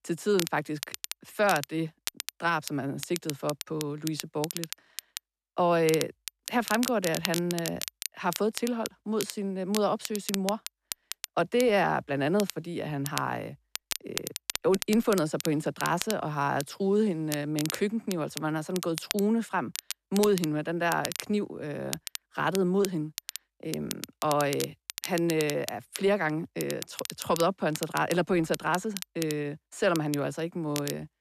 tiden faktisk før det drab, som han er sigtet for på Louise Borglet. Og øh, her fremgår det, at han øh, har fået tilhold mod, sin, mod at opsøge sin mor. Og det er blandt andet fordi, at han har øh, indfundet sig på hendes adresse og har truet hende med en køkkenkniv, altså man har sådan gået truende frem mod hende, med den der kniv øh, rettet mod hende. Øh, og øh, han øh, er flere gange øh, tr- truppet op på hendes adresse, eller på hendes adresse øh, selvom han jo altså ikke må. Øh,